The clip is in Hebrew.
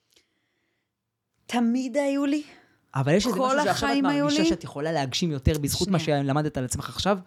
תמיד היו לי. אבל יש איזה משהו שעכשיו את מרגישה לי. שאת יכולה להגשים יותר בזכות שני. מה שלמדת על עצמך עכשיו?